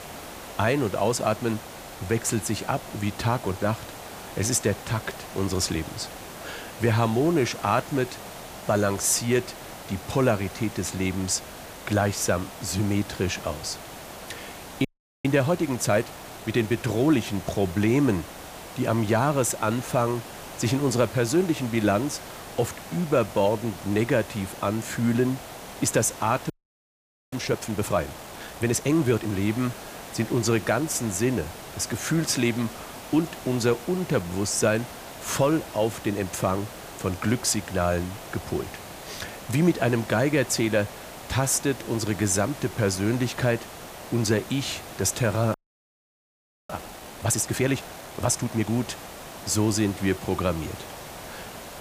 ein- und Ausatmen wechselt sich ab wie Tag und Nacht, es ist der Takt unseres Lebens. Wer harmonisch atmet, balanciert die Polarität des Lebens gleichsam symmetrisch aus. In der heutigen Zeit mit den bedrohlichen Problemen, die am Jahresanfang sich in unserer persönlichen Bilanz oft überbordend negativ anfühlen, ist das Atemschöpfen befreiend. Wenn es eng wird im Leben, sind unsere ganzen Sinne, das Gefühlsleben und unser Unterbewusstsein voll auf den Empfang von Glückssignalen gepolt. Wie mit einem Geigerzähler tastet unsere gesamte Persönlichkeit, unser Ich das Terrain ab. Was ist gefährlich, was tut mir gut, so sind wir programmiert.